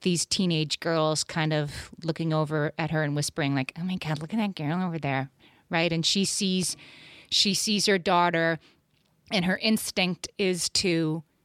these teenage girls kind of looking over at her and whispering like, "Oh my God, look at that girl over there right and she sees she sees her daughter, and her instinct is to